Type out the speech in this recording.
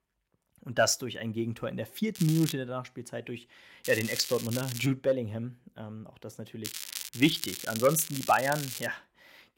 Und das durch ein Gegentor in der vierten Minute der Nachspielzeit durch ja, den Ex-Dortmunder Jude Bellingham. Ähm, auch das natürlich wichtig. Ansonsten die Bayern ja,